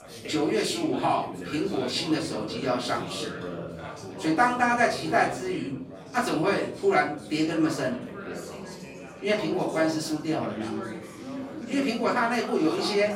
九月十五号苹果新的手机要上市，所以当大家在期待之余，啊，怎么会突然跌个那么深？因为苹果官司输掉了啦。因为苹果它内部有一些